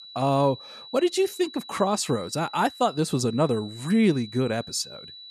Uh, what did you think of Crossroads? I, I thought this was another really good episode.